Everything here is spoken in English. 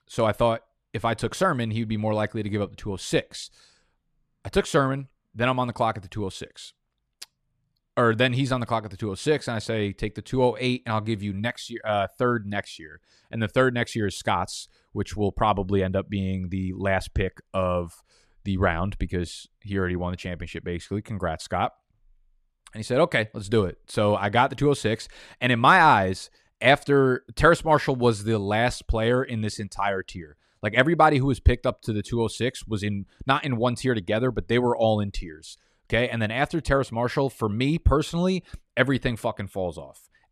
so I thought. If I took sermon, he would be more likely to give up the 206. I took sermon, then I'm on the clock at the 206. Or then he's on the clock at the 206, and I say, take the 208, and I'll give you next year, uh, third next year. And the third next year is Scott's, which will probably end up being the last pick of the round because he already won the championship, basically. Congrats, Scott. And he said, okay, let's do it. So I got the 206. And in my eyes, after Terrace Marshall was the last player in this entire tier. Like everybody who was picked up to the two oh six was in not in one tier together, but they were all in tiers. Okay. And then after Terrace Marshall, for me personally, everything fucking falls off.